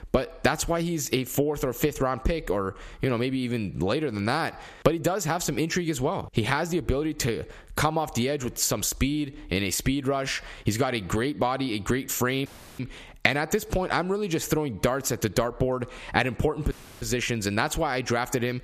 But that's why he's a fourth or fifth round pick, or you know, maybe even later than that. But he does have some intrigue as well. He has the ability to come off the edge with some speed in a speed rush. He's got a great body, a great frame. And at this point, I'm really just throwing darts at the dartboard at important positions. And that's why I drafted him.